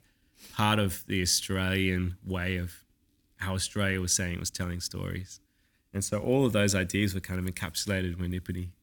part of the Australian way of how Australia was saying it was telling stories. And so all of those ideas were kind of encapsulated when Nippity